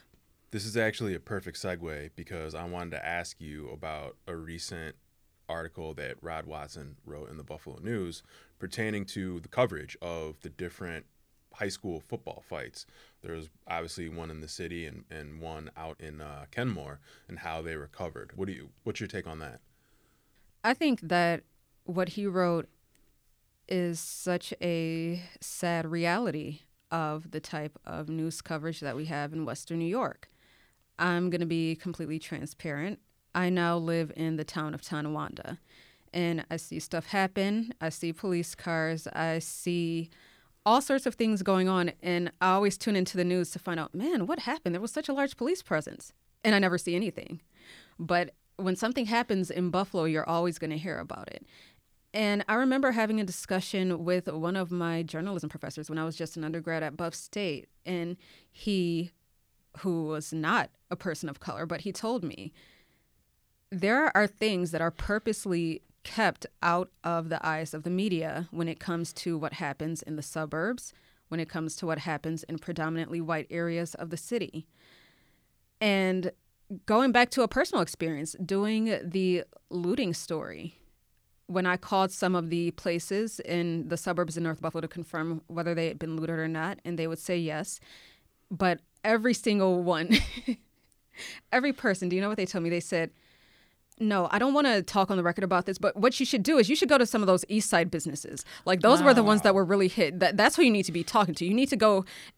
This is actually a perfect segue because I wanted to ask you about a recent article that Rod Watson wrote in the Buffalo News pertaining to the coverage of the different high school football fights. There was obviously one in the city and, and one out in uh, Kenmore and how they were covered. What do you what's your take on that? I think that what he wrote is such a sad reality. Of the type of news coverage that we have in Western New York. I'm gonna be completely transparent. I now live in the town of Tonawanda and I see stuff happen. I see police cars. I see all sorts of things going on and I always tune into the news to find out man, what happened? There was such a large police presence and I never see anything. But when something happens in Buffalo, you're always gonna hear about it. And I remember having a discussion with one of my journalism professors when I was just an undergrad at Buff State. And he, who was not a person of color, but he told me there are things that are purposely kept out of the eyes of the media when it comes to what happens in the suburbs, when it comes to what happens in predominantly white areas of the city. And going back to a personal experience doing the looting story. When I called some of the places in the suburbs in North Buffalo to confirm whether they had been looted or not, and they would say yes, but every single one, every person, do you know what they told me? They said, "No, I don't want to talk on the record about this." But what you should do is you should go to some of those east side businesses. Like those wow. were the ones that were really hit. That, that's who you need to be talking to. You need to go